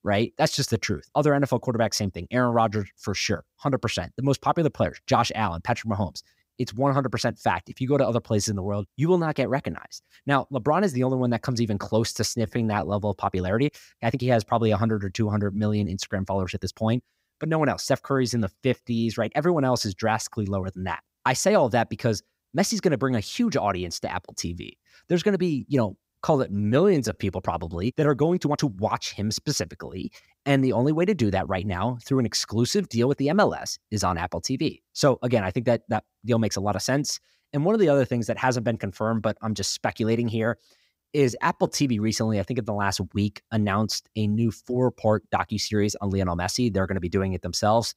right? That's just the truth. Other NFL quarterbacks same thing, Aaron Rodgers, for sure. hundred percent. the most popular players, Josh Allen, Patrick Mahomes. It's 100% fact. If you go to other places in the world, you will not get recognized. Now, LeBron is the only one that comes even close to sniffing that level of popularity. I think he has probably 100 or 200 million Instagram followers at this point, but no one else. Steph Curry's in the 50s, right? Everyone else is drastically lower than that. I say all that because Messi's going to bring a huge audience to Apple TV. There's going to be, you know, call it millions of people probably that are going to want to watch him specifically and the only way to do that right now through an exclusive deal with the MLS is on Apple TV. So again, I think that that deal makes a lot of sense. And one of the other things that hasn't been confirmed but I'm just speculating here is Apple TV recently, I think in the last week, announced a new four-part docu-series on Lionel Messi. They're going to be doing it themselves.